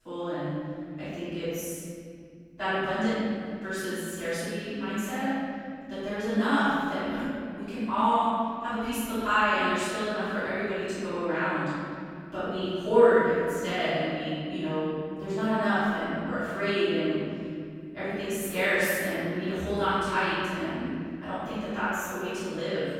And I think it's that abundant versus scarcity mindset. That there's enough that we can all have a piece of the pie and there's still enough for everybody to go around. But we hoard instead and we, you know, there's not enough and we're afraid and everything's scarce and we need to hold on tight. And I don't think that that's a way to live.